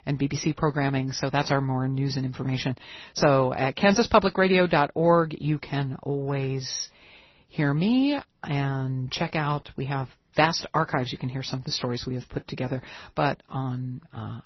and BBC programming, so that's our more news and information. So at kansaspublicradio.org, you can always hear me and check out. We have vast archives. You can hear some of the stories we have put together. But on,